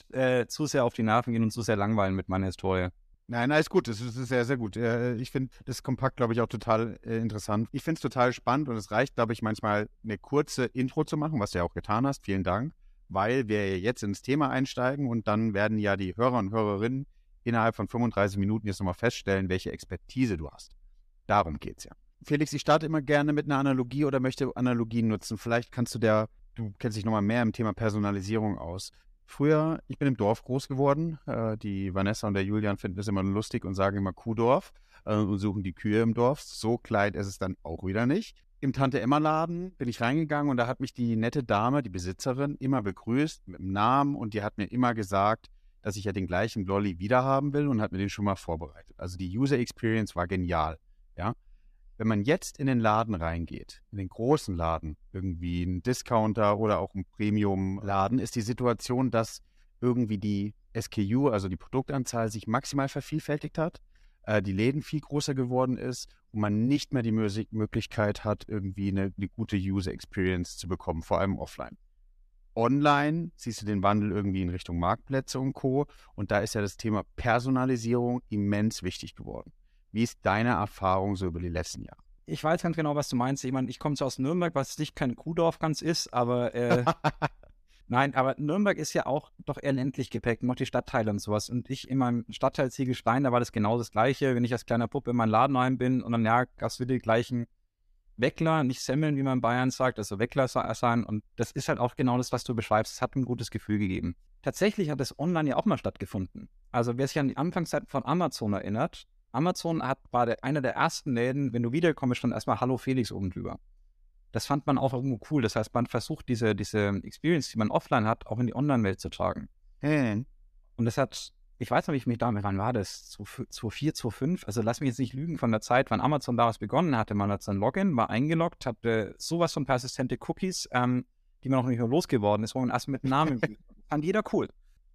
zu sehr auf die Nerven gehen und zu sehr langweilen mit meiner Historie. Nein, nein, ist gut. Das ist sehr, sehr gut. Ich finde das kompakt, glaube ich, auch total interessant. Ich finde es total spannend und es reicht, glaube ich, manchmal eine kurze Intro zu machen, was du ja auch getan hast. Vielen Dank. Weil wir jetzt ins Thema einsteigen und dann werden ja die Hörer und Hörerinnen innerhalb von 35 Minuten jetzt nochmal feststellen, welche Expertise du hast. Darum geht's ja. Felix, ich starte immer gerne mit einer Analogie oder möchte Analogien nutzen. Vielleicht kannst du der, du kennst dich nochmal mehr im Thema Personalisierung aus. Früher, ich bin im Dorf groß geworden, die Vanessa und der Julian finden das immer lustig und sagen immer Kuhdorf und suchen die Kühe im Dorf, so kleid ist es dann auch wieder nicht. Im Tante-Emma-Laden bin ich reingegangen und da hat mich die nette Dame, die Besitzerin, immer begrüßt mit dem Namen und die hat mir immer gesagt, dass ich ja den gleichen wieder haben will und hat mir den schon mal vorbereitet. Also die User Experience war genial, ja. Wenn man jetzt in den Laden reingeht, in den großen Laden, irgendwie ein Discounter oder auch ein Premium-Laden, ist die Situation, dass irgendwie die SKU, also die Produktanzahl, sich maximal vervielfältigt hat, die Läden viel größer geworden ist und man nicht mehr die Mö- Möglichkeit hat, irgendwie eine, eine gute User-Experience zu bekommen, vor allem offline. Online siehst du den Wandel irgendwie in Richtung Marktplätze und Co. Und da ist ja das Thema Personalisierung immens wichtig geworden. Wie ist deine Erfahrung so über die letzten Jahre? Ich weiß ganz genau, was du meinst. Ich meine, ich komme so aus Nürnberg, was nicht kein Kuhdorf ganz ist, aber äh Nein, aber Nürnberg ist ja auch doch eher ländlich gepackt, noch die Stadtteile und sowas. Und ich in meinem Stadtteil Ziegelstein, da war das genau das Gleiche. Wenn ich als kleiner Puppe in meinen Laden bin, und dann, ja, gab's wieder die gleichen Weckler, nicht Semmeln, wie man in Bayern sagt, also Weckler sein. Und das ist halt auch genau das, was du beschreibst. Es hat ein gutes Gefühl gegeben. Tatsächlich hat das online ja auch mal stattgefunden. Also wer sich an die Anfangszeit von Amazon erinnert, Amazon hat gerade einer der ersten Läden, wenn du wiederkommst, schon erstmal Hallo Felix oben drüber. Das fand man auch irgendwo cool. Das heißt, man versucht diese, diese Experience, die man offline hat, auch in die Online-Welt zu tragen. Hm. Und das hat, ich weiß noch nicht, wie ich mich da wann war das, 2004, zu, zu zu fünf. Also lass mich jetzt nicht lügen von der Zeit, wann Amazon daraus begonnen hatte. Man hat sein Login, war eingeloggt, hatte sowas von persistente Cookies, ähm, die man noch nicht mehr losgeworden ist, wo man erst mit Namen. fand jeder cool.